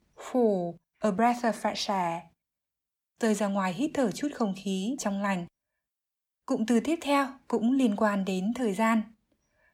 for a breath of fresh air rời ra ngoài hít thở chút không khí trong lành. Cụm từ tiếp theo cũng liên quan đến thời gian.